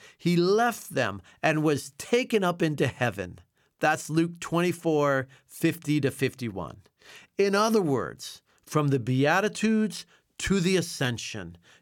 he left them and was taken up into heaven. That's Luke 24, 50 to 51. In other words, from the Beatitudes to the Ascension,